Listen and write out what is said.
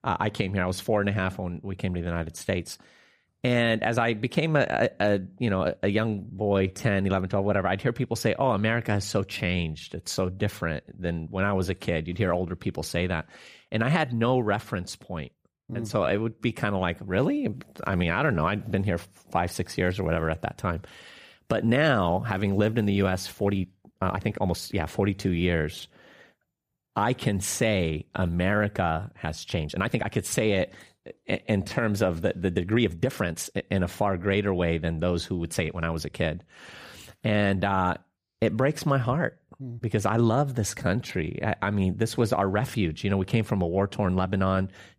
uh, I came here, I was four and a half when we came to the United States. And as I became a, a, a, you know, a young boy, 10, 11, 12, whatever, I'd hear people say, Oh, America has so changed. It's so different than when I was a kid. You'd hear older people say that. And I had no reference point. Mm-hmm. And so it would be kind of like, really? I mean, I don't know. I'd been here five, six years or whatever at that time. But now having lived in the U S forty uh, I think almost, yeah, 42 years, I can say America has changed. And I think I could say it in terms of the, the degree of difference in a far greater way than those who would say it when I was a kid. And uh, it breaks my heart because I love this country. I, I mean, this was our refuge. You know, we came from a war torn Lebanon